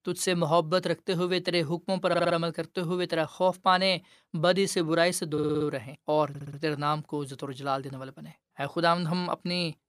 تجھ سے محبت رکھتے ہوئے تیرے حکموں پر عمل کرتے ہوئے تیرا خوف پانے بدی سے برائی سے دور رہیں اور تیرے نام کو اور جلال دینے والے بنے اے خداوند ہم اپنی